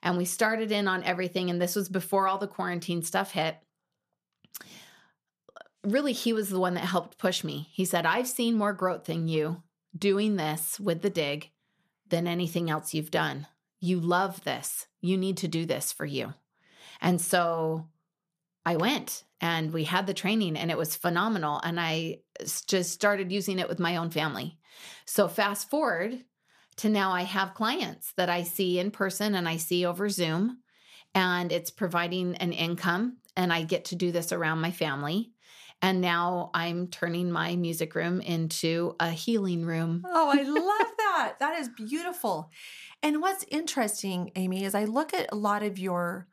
and we started in on everything, and this was before all the quarantine stuff hit, really, he was the one that helped push me. He said, I've seen more growth in you doing this with the dig than anything else you've done. You love this. You need to do this for you. And so. I went and we had the training and it was phenomenal. And I just started using it with my own family. So, fast forward to now, I have clients that I see in person and I see over Zoom, and it's providing an income. And I get to do this around my family. And now I'm turning my music room into a healing room. oh, I love that. That is beautiful. And what's interesting, Amy, is I look at a lot of your